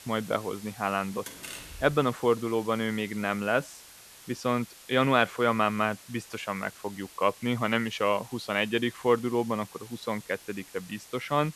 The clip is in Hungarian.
majd behozni Haalandot. Ebben a fordulóban ő még nem lesz, Viszont január folyamán már biztosan meg fogjuk kapni, ha nem is a 21. fordulóban, akkor a 22-re biztosan.